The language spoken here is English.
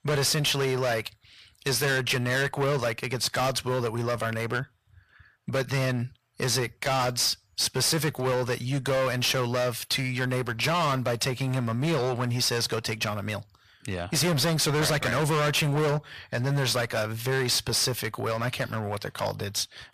but essentially, like, is there a generic will, like, it gets God's will that we love our neighbor? But then, is it God's specific will that you go and show love to your neighbor, John, by taking him a meal when he says, go take John a meal? Yeah. You see what I'm saying? So there's right, like an right. overarching will and then there's like a very specific will and I can't remember what they're called it's